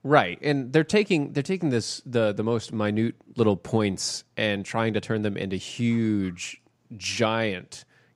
Right. And they're taking they're taking this the the most minute little points and trying to turn them into huge giant